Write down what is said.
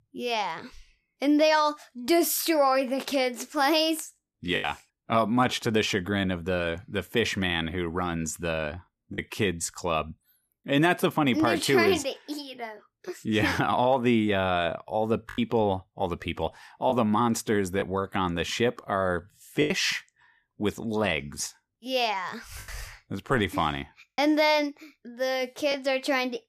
Yeah, and they all destroy the kids' place. Yeah. Uh, much to the chagrin of the, the fish man who runs the the kids' club. And that's the funny part They're too. Trying is, to eat him. Yeah, all the uh all the people all the people, all the monsters that work on the ship are fish with legs. Yeah. It's pretty funny. And then the kids are trying to